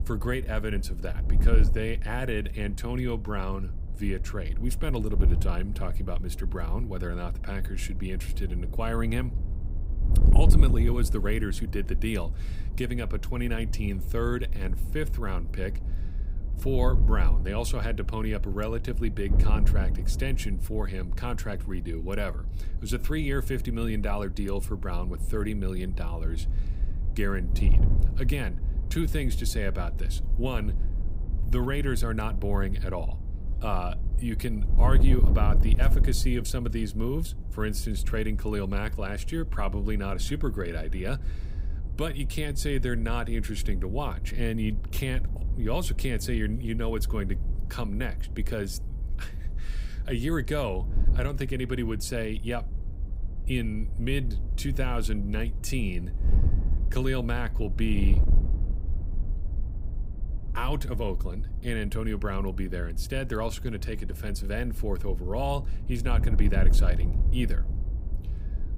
for great evidence of that because they added Antonio Brown via trade. We spent a little bit of time talking about Mr. Brown whether or not the Packers should be interested in acquiring him. Ultimately, it was the Raiders who did the deal, giving up a 2019 third and fifth round pick. For Brown. They also had to pony up a relatively big contract extension for him, contract redo, whatever. It was a three year, $50 million deal for Brown with $30 million guaranteed. Again, two things to say about this. One, the Raiders are not boring at all. Uh, you can argue about the efficacy of some of these moves. For instance, trading Khalil Mack last year, probably not a super great idea. But you can't say they're not interesting to watch, and you not You also can't say you you know what's going to come next because a year ago, I don't think anybody would say, "Yep." In mid two thousand nineteen, Khalil Mack will be out of Oakland, and Antonio Brown will be there instead. They're also going to take a defensive end fourth overall. He's not going to be that exciting either.